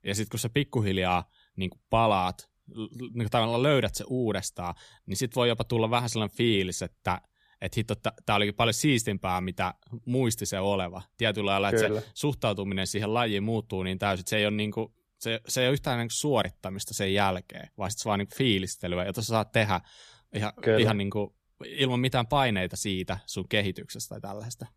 ja sitten kun sä pikkuhiljaa niin palaat, niin tavallaan löydät se uudestaan, niin sit voi jopa tulla vähän sellainen fiilis, että T- tämä oli paljon siistimpää, mitä muisti se oleva. Tietyllä lailla, että se suhtautuminen siihen lajiin muuttuu niin täysin. Se ei ole niinku, se, se, ei ole yhtään niinku suorittamista sen jälkeen, vaan se vaan niinku fiilistelyä, jota sä saat tehdä Iha, ihan, niinku, ilman mitään paineita siitä sun kehityksestä tai tällaista.